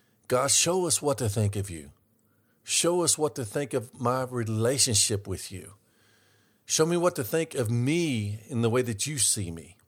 God, show us what to think of you. Show us what to think of my relationship with you. Show me what to think of me in the way that you see me.